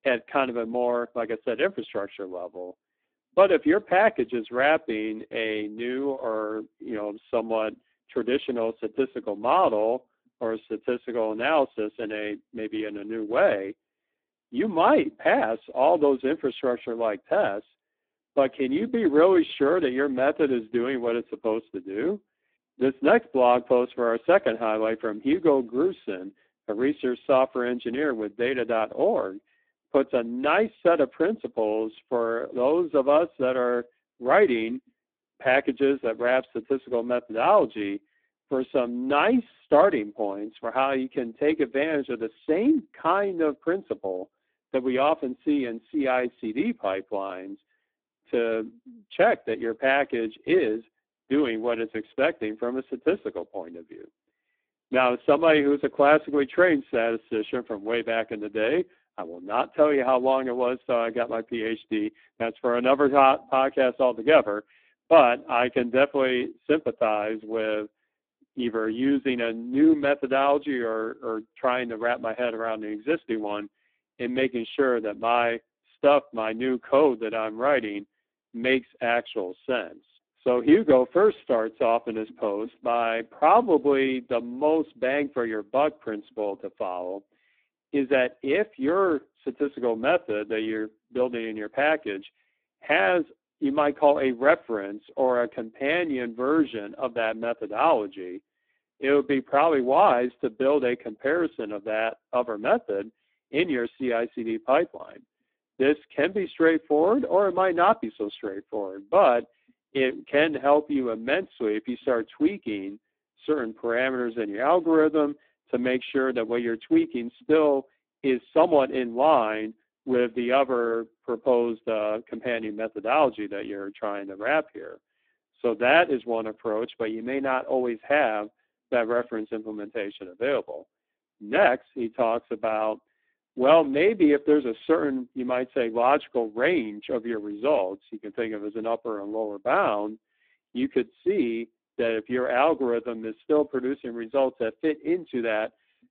at kind of a more like I said infrastructure level but if your package is wrapping a new or you know somewhat traditional statistical model or statistical analysis in a maybe in a new way, you might pass all those infrastructure-like tests. But can you be really sure that your method is doing what it's supposed to do? This next blog post for our second highlight from Hugo Grusen, a research software engineer with data.org. Puts a nice set of principles for those of us that are writing packages that wrap statistical methodology for some nice starting points for how you can take advantage of the same kind of principle that we often see in CICD pipelines to check that your package is doing what it's expecting from a statistical point of view. Now, somebody who's a classically trained statistician from way back in the day. I will not tell you how long it was till I got my PhD. That's for another podcast altogether. But I can definitely sympathize with either using a new methodology or, or trying to wrap my head around an existing one and making sure that my stuff, my new code that I'm writing, makes actual sense. So Hugo first starts off in his post by probably the most bang for your buck principle to follow is that if your statistical method that you're building in your package has, you might call a reference or a companion version of that methodology, it would be probably wise to build a comparison of that other method in your CI-CD pipeline. This can be straightforward or it might not be so straightforward, but it can help you immensely if you start tweaking certain parameters in your algorithm, to make sure that what you're tweaking still is somewhat in line with the other proposed uh, companion methodology that you're trying to wrap here. So, that is one approach, but you may not always have that reference implementation available. Next, he talks about well, maybe if there's a certain, you might say, logical range of your results, you can think of as an upper and lower bound, you could see. That if your algorithm is still producing results that fit into that